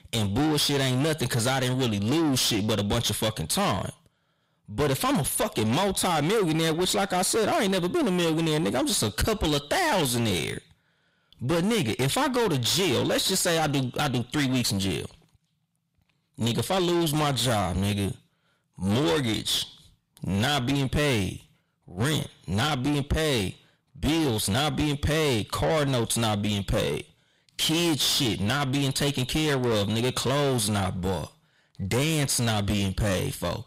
and bullshit ain't nothing because I didn't really lose shit but a bunch of fucking time. But if I'm a fucking multi-millionaire, which like I said, I ain't never been a millionaire, nigga. I'm just a couple of thousand thousandaire. But nigga, if I go to jail, let's just say I do I do three weeks in jail. Nigga, if I lose my job, nigga. Mortgage not being paid. Rent not being paid. Bills not being paid. Car notes not being paid. Kids shit not being taken care of. Nigga clothes not bought. Dance not being paid for.